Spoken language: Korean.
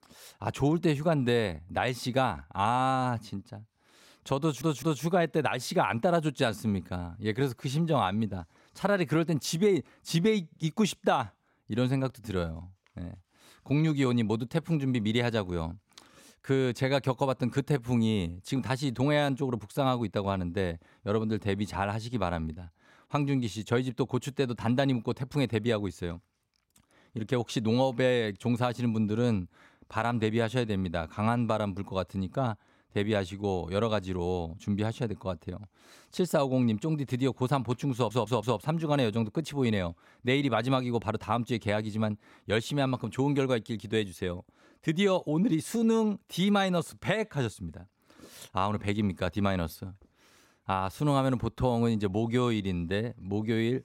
아, 좋을 때 휴가인데 날씨가, 아, 진짜. 저도 추가할 때 날씨가 안 따라줬지 않습니까? 예, 그래서 그 심정 압니다. 차라리 그럴 땐 집에 집에 있고 싶다 이런 생각도 들어요. 공유기원이 예. 모두 태풍 준비 미리 하자고요. 그 제가 겪어봤던 그 태풍이 지금 다시 동해안 쪽으로 북상하고 있다고 하는데 여러분들 대비 잘 하시기 바랍니다. 황준기 씨, 저희 집도 고추 때도 단단히 묶고 태풍에 대비하고 있어요. 이렇게 혹시 농업에 종사하시는 분들은 바람 대비하셔야 됩니다. 강한 바람 불것 같으니까. 데뷔하시고 여러 가지로 준비하셔야 될것 같아요. 7450님, 쫑디 드디어 고3 보충수업 3주간의여 정도 끝이 보이네요. 내일이 마지막이고 바로 다음 주에 계약이지만 열심히 한 만큼 좋은 결과 있길 기도해 주세요. 드디어 오늘이 수능 D-100 하셨습니다. 아, 오늘 100입니까? D-. 아, 수능하면 보통은 이제 목요일인데 목요일